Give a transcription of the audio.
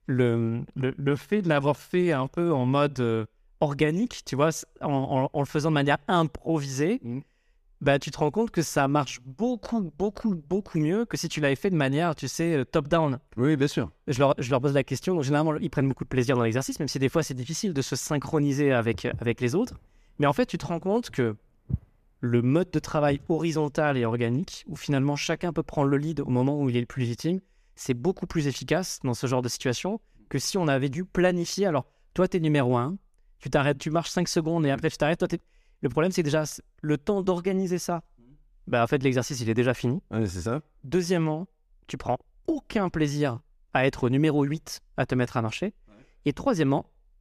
le, le, le fait de l'avoir fait un peu en mode euh, organique, tu vois, en, en, en le faisant de manière improvisée. Mm. Bah, tu te rends compte que ça marche beaucoup, beaucoup, beaucoup mieux que si tu l'avais fait de manière, tu sais, top-down. Oui, bien sûr. Je leur, je leur pose la question, donc généralement ils prennent beaucoup de plaisir dans l'exercice, même si des fois c'est difficile de se synchroniser avec, avec les autres. Mais en fait, tu te rends compte que le mode de travail horizontal et organique, où finalement chacun peut prendre le lead au moment où il est le plus légitime, c'est beaucoup plus efficace dans ce genre de situation que si on avait dû planifier, alors toi tu es numéro un, tu t'arrêtes, tu marches 5 secondes et après tu t'arrêtes, toi tu le problème, c'est déjà, le temps d'organiser ça, ben, en fait, l'exercice, il est déjà fini. Ouais, c'est ça. Deuxièmement, tu prends aucun plaisir à être numéro 8 à te mettre à marcher. Ouais. Et troisièmement,